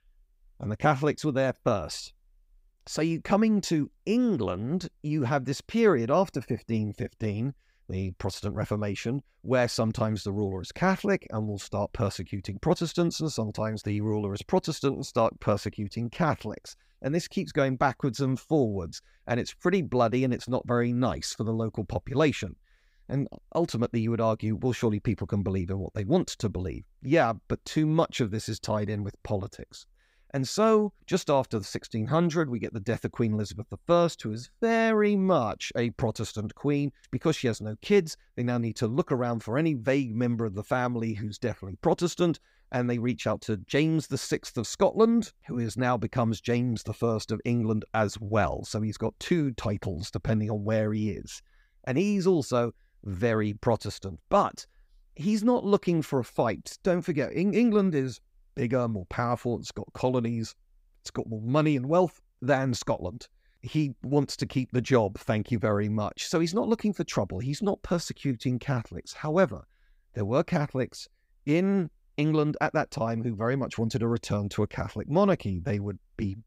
and the catholics were there first so you coming to england you have this period after 1515 the protestant reformation where sometimes the ruler is catholic and will start persecuting protestants and sometimes the ruler is protestant and start persecuting catholics and this keeps going backwards and forwards and it's pretty bloody and it's not very nice for the local population and ultimately you would argue well surely people can believe in what they want to believe yeah but too much of this is tied in with politics and so, just after the sixteen hundred, we get the death of Queen Elizabeth I, who is very much a Protestant queen. Because she has no kids, they now need to look around for any vague member of the family who's definitely Protestant, and they reach out to James VI of Scotland, who is now becomes James I of England as well. So he's got two titles depending on where he is. And he's also very Protestant. But he's not looking for a fight. Don't forget, In- England is. Bigger, more powerful, it's got colonies, it's got more money and wealth than Scotland. He wants to keep the job, thank you very much. So he's not looking for trouble. He's not persecuting Catholics. However, there were Catholics in England at that time who very much wanted a return to a Catholic monarchy. They would be